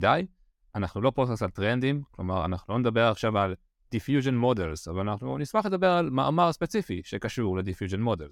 אנחנו לא פודקאסט על טרנדים, כלומר, אנחנו לא נדבר עכשיו על... Diffusion Models, אבל אנחנו נשמח לדבר על מאמר ספציפי שקשור ל-Diffusion